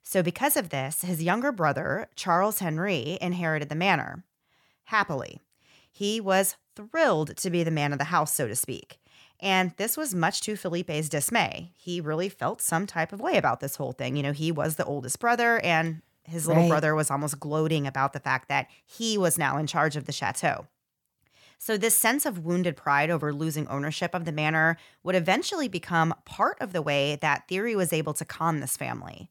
So, because of this, his younger brother, Charles Henry, inherited the manor. Happily, he was thrilled to be the man of the house, so to speak. And this was much to Felipe's dismay. He really felt some type of way about this whole thing. You know, he was the oldest brother, and his right. little brother was almost gloating about the fact that he was now in charge of the chateau. So, this sense of wounded pride over losing ownership of the manor would eventually become part of the way that Thierry was able to con this family.